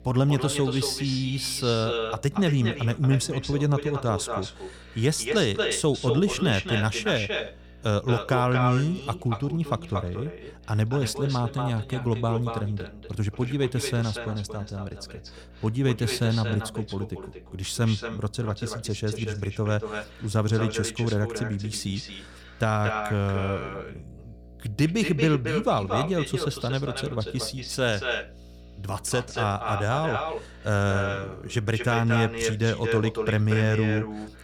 podle mě to souvisí s... A teď nevím a neumím si odpovědět na tu otázku, jestli jsou odlišné ty naše... Lokální a kulturní faktory, anebo jestli máte nějaké globální trendy. Protože podívejte se na Spojené státy americké, podívejte se na britskou politiku. Když jsem v roce 2006, když Britové uzavřeli českou redakci BBC, tak kdybych byl býval, věděl, co se stane v roce 2000. 20 a dál, že Británie přijde o tolik premiérů,